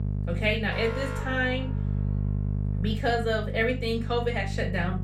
Okay, now at this time, because of everything, COVID has shut down